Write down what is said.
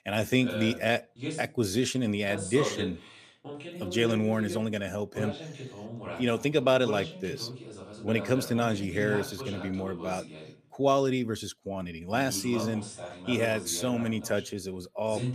And I think the at- acquisition and the addition. Of Jalen Warren is only going to help him. You know, think about it like this when it comes to Najee Harris, it's going to be more about quality versus quantity. Last season, he had so many touches, it was all